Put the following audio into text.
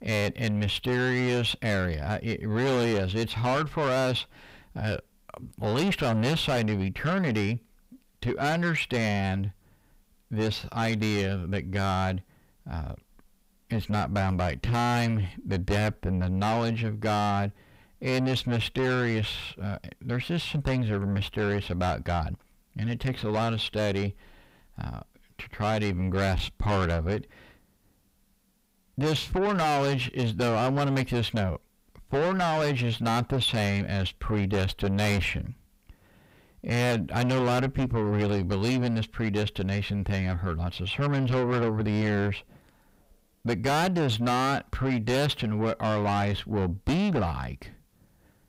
and, and mysterious area. It really is. It's hard for us, uh, at least on this side of eternity, to understand this idea that God uh, is not bound by time, the depth and the knowledge of God, and this mysterious. Uh, there's just some things that are mysterious about God. And it takes a lot of study uh, to try to even grasp part of it. This foreknowledge is, though, I want to make this note. Foreknowledge is not the same as predestination. And I know a lot of people really believe in this predestination thing. I've heard lots of sermons over it over the years. But God does not predestine what our lives will be like